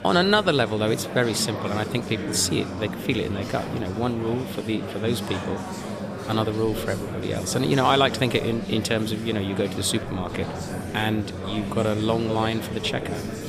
on another level, though, it's very simple. and i think people see it, they feel it in their gut. you know, one rule for the, for those people, another rule for everybody else. and, you know, i like to think of it in, in terms of, you know, you go to the supermarket and you've got a long line for the checkout.